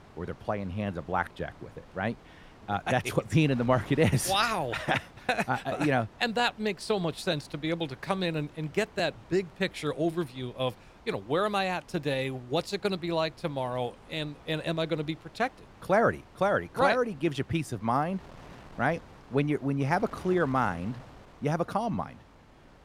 or they're playing hands of blackjack with it right uh, that's I, what being in the market is wow uh, you know and that makes so much sense to be able to come in and, and get that big picture overview of you know where am i at today what's it going to be like tomorrow and and am i going to be protected clarity clarity clarity right. gives you peace of mind right when you when you have a clear mind you have a calm mind